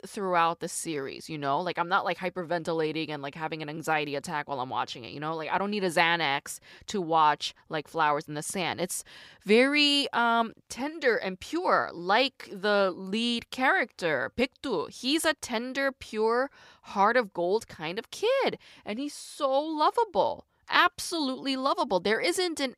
throughout the series you know like i'm not like hyperventilating and like having an anxiety attack while i'm watching it you know like i don't need a xanax to watch like flowers in the sand it's very um, tender and pure like the lead character pictu he's a tender pure heart of gold kind of kid and he's so lovable absolutely lovable there isn't an